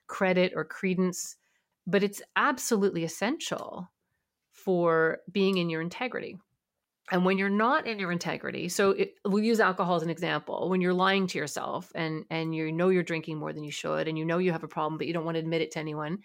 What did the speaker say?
credit or credence but it's absolutely essential for being in your integrity. And when you're not in your integrity, so it, we'll use alcohol as an example. When you're lying to yourself, and and you know you're drinking more than you should, and you know you have a problem, but you don't want to admit it to anyone.